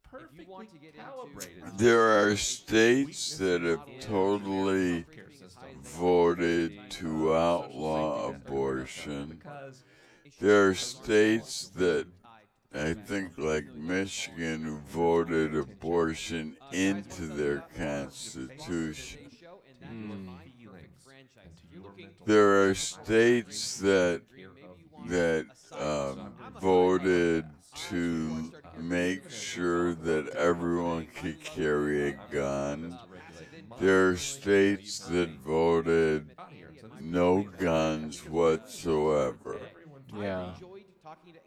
there are states that have totally voted to outlaw abortion. There are states that, I think like Michigan, voted abortion into their constitution. Mm. There are states that. That um, voted to make sure that everyone could carry a gun. There are states that voted no guns whatsoever. Yeah.